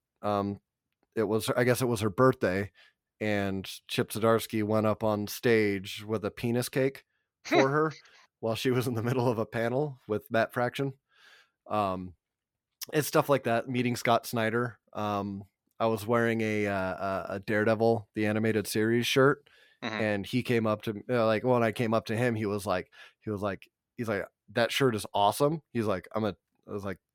um, it was—I guess it was her birthday—and Chip Zdarsky went up on stage with a penis cake for her while she was in the middle of a panel with Matt Fraction. It's um, stuff like that. Meeting Scott Snyder. Um I was wearing a uh, a Daredevil the animated series shirt mm-hmm. and he came up to me you know, like when I came up to him he was like he was like he's like that shirt is awesome he's like I'm a I was like